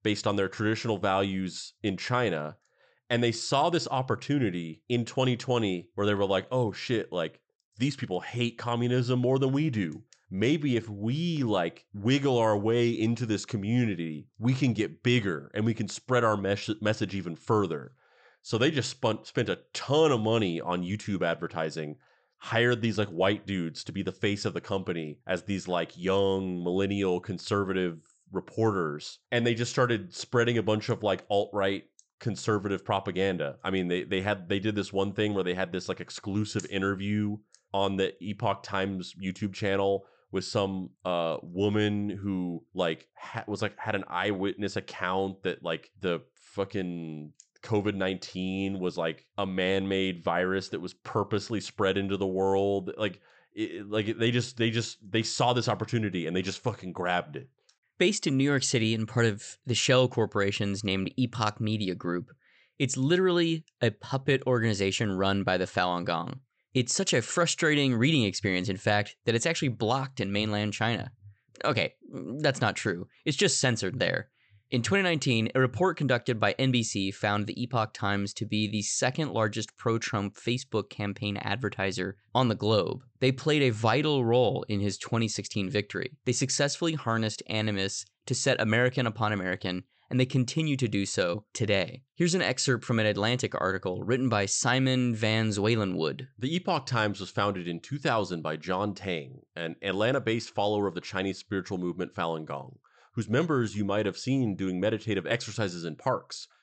based on their traditional values in China and they saw this opportunity in 2020 where they were like oh shit like these people hate communism more than we do maybe if we like wiggle our way into this community we can get bigger and we can spread our mes- message even further so they just spun- spent a ton of money on YouTube advertising hired these like white dudes to be the face of the company as these like young millennial conservative reporters and they just started spreading a bunch of like alt right conservative propaganda i mean they they had they did this one thing where they had this like exclusive interview on the epoch times youtube channel with some uh woman who like ha- was like had an eyewitness account that like the fucking CoVID19 was like a man-made virus that was purposely spread into the world. Like it, like they just they just they saw this opportunity and they just fucking grabbed it. Based in New York City and part of the Shell corporations named Epoch Media Group, it's literally a puppet organization run by the Falun Gong. It's such a frustrating reading experience, in fact, that it's actually blocked in mainland China. Okay, that's not true. It's just censored there. In 2019, a report conducted by NBC found the Epoch Times to be the second largest pro-Trump Facebook campaign advertiser on the globe. They played a vital role in his 2016 victory. They successfully harnessed animus to set American upon American, and they continue to do so today. Here's an excerpt from an Atlantic article written by Simon Van Zwalenwood. The Epoch Times was founded in 2000 by John Tang, an Atlanta-based follower of the Chinese spiritual movement Falun Gong. Whose members you might have seen doing meditative exercises in parks,